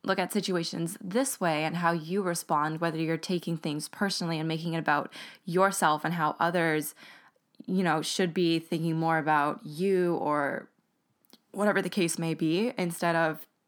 look at situations this way and how you respond, whether you're taking things personally and making it about yourself and how others, you know, should be thinking more about you or whatever the case may be, instead of